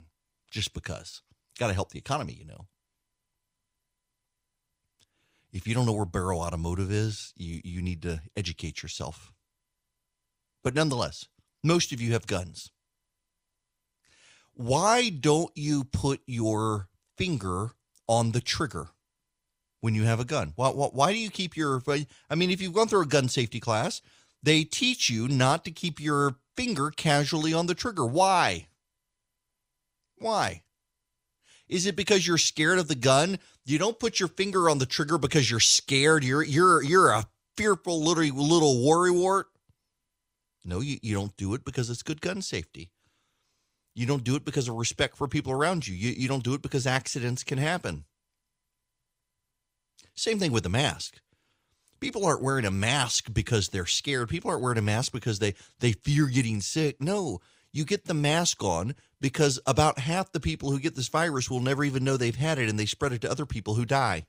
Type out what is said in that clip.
just because. Got to help the economy, you know. If you don't know where Barrow Automotive is, you you need to educate yourself. But nonetheless, most of you have guns why don't you put your finger on the trigger when you have a gun why, why why do you keep your i mean if you've gone through a gun safety class they teach you not to keep your finger casually on the trigger why why is it because you're scared of the gun you don't put your finger on the trigger because you're scared you're you're you're a fearful little little worry wart no you, you don't do it because it's good gun safety you don't do it because of respect for people around you. you. You don't do it because accidents can happen. Same thing with the mask. People aren't wearing a mask because they're scared. People aren't wearing a mask because they they fear getting sick. No, you get the mask on because about half the people who get this virus will never even know they've had it and they spread it to other people who die.